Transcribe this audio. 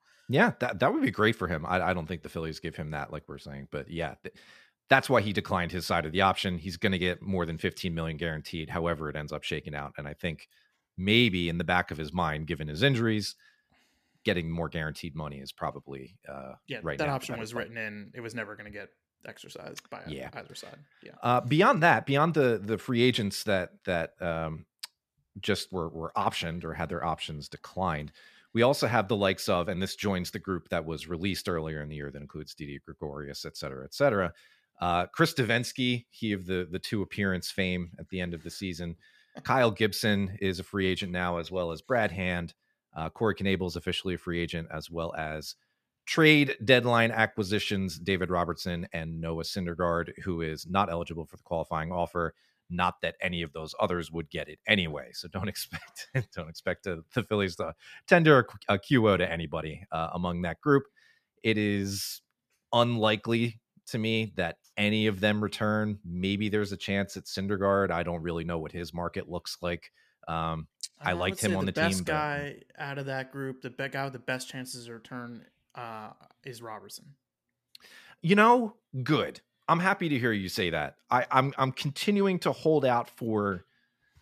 Yeah. That that would be great for him. I, I don't think the Phillies give him that, like we're saying, but yeah, th- that's why he declined his side of the option. He's going to get more than 15 million guaranteed. However, it ends up shaking out. And I think maybe in the back of his mind, given his injuries, getting more guaranteed money is probably, uh, yeah, right. That now, option was written fun. in. It was never going to get exercised by yeah. either side yeah uh, beyond that beyond the the free agents that that um just were were optioned or had their options declined we also have the likes of and this joins the group that was released earlier in the year that includes Didi gregorius et cetera et cetera uh chris Devensky, he of the the two appearance fame at the end of the season kyle gibson is a free agent now as well as brad hand uh corey knable is officially a free agent as well as Trade deadline acquisitions: David Robertson and Noah Syndergaard, who is not eligible for the qualifying offer. Not that any of those others would get it anyway. So don't expect don't expect the Phillies to tender a QO to anybody uh, among that group. It is unlikely to me that any of them return. Maybe there's a chance at Syndergaard. I don't really know what his market looks like. Um, I, I liked would say him on the, the team, best but... guy out of that group. The guy with the best chances to return. Uh, is Robertson? you know, good. I'm happy to hear you say that I, i'm I'm continuing to hold out for